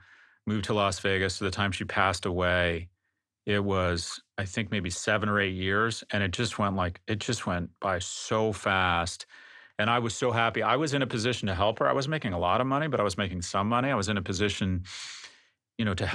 moved to las vegas to the time she passed away it was i think maybe seven or eight years and it just went like it just went by so fast and i was so happy i was in a position to help her i was making a lot of money but i was making some money i was in a position you know to